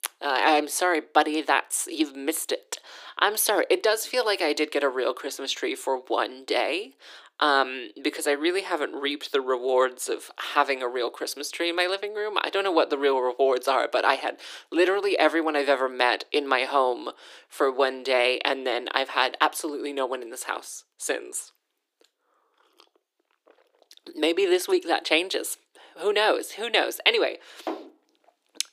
uh, i'm sorry buddy that's you've missed it i'm sorry it does feel like i did get a real christmas tree for one day um, because i really haven't reaped the rewards of having a real christmas tree in my living room i don't know what the real rewards are but i had literally everyone i've ever met in my home for one day and then i've had absolutely no one in this house since maybe this week that changes who knows who knows anyway